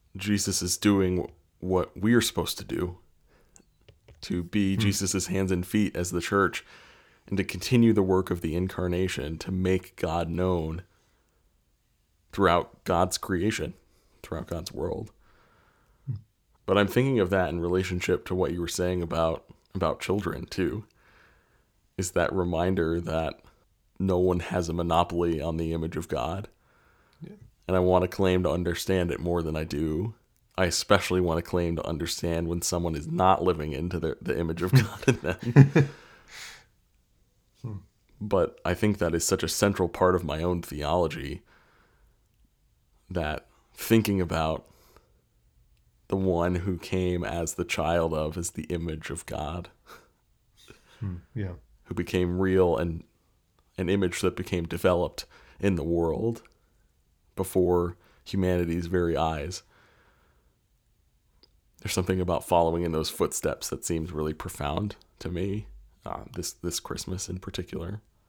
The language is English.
Jesus is doing what we're supposed to do to be mm. Jesus's hands and feet as the church and to continue the work of the incarnation to make God known throughout God's creation throughout God's world mm. but i'm thinking of that in relationship to what you were saying about about children too is that reminder that no one has a monopoly on the image of God yeah. and i want to claim to understand it more than i do i especially want to claim to understand when someone is not living into the, the image of god in them but i think that is such a central part of my own theology that thinking about the one who came as the child of as the image of god hmm, yeah. who became real and an image that became developed in the world before humanity's very eyes there's something about following in those footsteps that seems really profound to me. Uh, this this Christmas in particular.